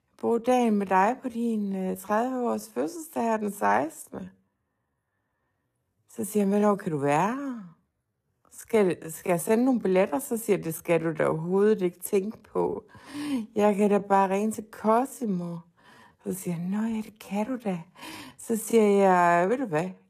bruge dagen med dig på din øh, 30-års fødselsdag den 16. Så siger jeg, hvornår kan du være? Skal, skal jeg sende nogle billetter? Så siger jeg, det skal du da overhovedet ikke tænke på. Jeg kan da bare ringe til Cosimo. Så siger jeg, nå ja, det kan du da. Så siger jeg, ved du hvad?